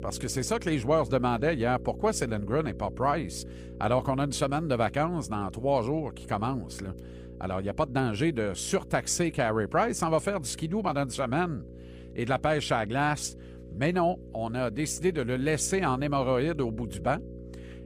parce que c'est ça que les joueurs se demandaient hier. Pourquoi Cédric Grun n'est pas Price, alors qu'on a une semaine de vacances dans trois jours qui commence là. Alors, il n'y a pas de danger de surtaxer Carrie Price. On va faire du doux pendant une semaine et de la pêche à la glace. Mais non, on a décidé de le laisser en hémorroïde au bout du banc.